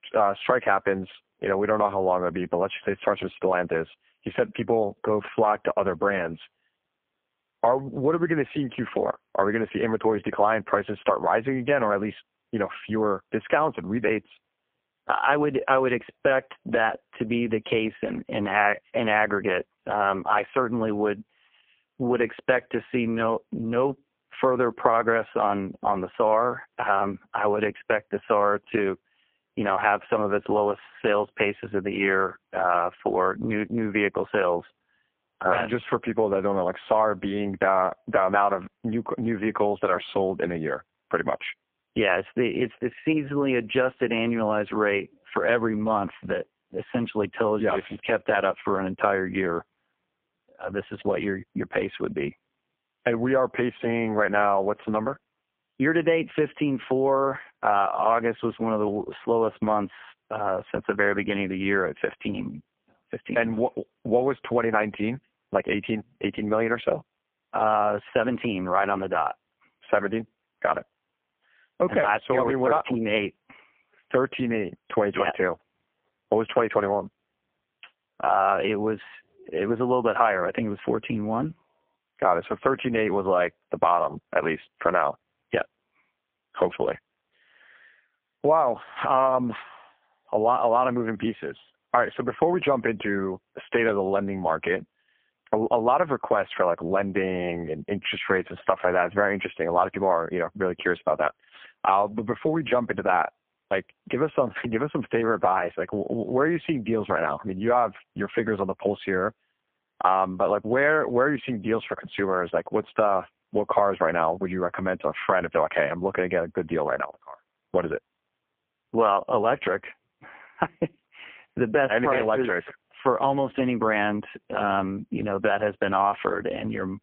uh, strike happens. You know, we don't know how long it'll be, but let's just say it starts with Stellantis. You said people go flock to other brands. Are what are we going to see in Q4? Are we going to see inventories decline, prices start rising again, or at least you know fewer discounts and rebates? I would I would expect that to be the case in in a, in aggregate. Um, I certainly would would expect to see no no further progress on on the SAR. Um, I would expect the SAR to. You know, have some of its lowest sales paces of the year uh, for new new vehicle sales, uh, and just for people that don't know, like SAR being the the amount of new new vehicles that are sold in a year, pretty much. Yeah, it's the it's the seasonally adjusted annualized rate for every month that essentially tells yes. you if you kept that up for an entire year, uh, this is what your your pace would be. And we are pacing right now. What's the number? Year to date, fifteen four uh august was one of the slowest months uh since the very beginning of the year at 15 15 and what what was 2019 like eighteen, eighteen million 18 million or so uh 17 right on the dot 17 got it okay and Last so 138 138 2022 what was we 2021 yeah. uh it was it was a little bit higher i think it was 141 got it so 138 was like the bottom at least for now yeah hopefully Wow, um, a lot, a lot of moving pieces. All right, so before we jump into the state of the lending market, a, a lot of requests for like lending and interest rates and stuff like that is very interesting. A lot of people are, you know, really curious about that. Uh, but before we jump into that, like, give us some, give us some favorite buys. Like, wh- wh- where are you seeing deals right now? I mean, you have your figures on the pulse here, um, but like, where, where are you seeing deals for consumers? Like, what's the what cars right now would you recommend to a friend if they're like, hey, I'm looking to get a good deal right now on a car. What is it? Well, electric. the best price for almost any brand um, you know, that has been offered, and you're